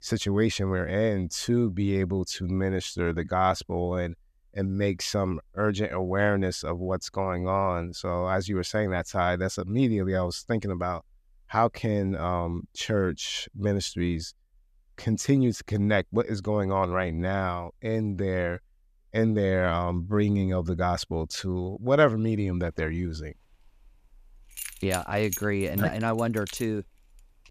situation we're in to be able to minister the gospel and and make some urgent awareness of what's going on. So as you were saying, that Ty, that's immediately I was thinking about how can um, church ministries continue to connect what is going on right now in their in their um, bringing of the gospel to whatever medium that they're using. Yeah, I agree, and I, and I wonder too.